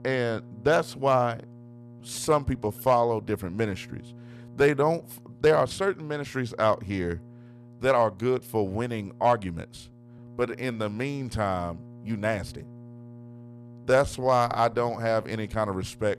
and that's why some people follow different ministries they don't there are certain ministries out here that are good for winning arguments but in the meantime you nasty that's why i don't have any kind of